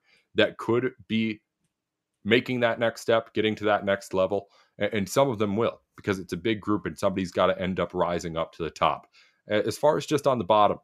that could be making that next step, getting to that next level. And some of them will because it's a big group and somebody's got to end up rising up to the top. As far as just on the bottom,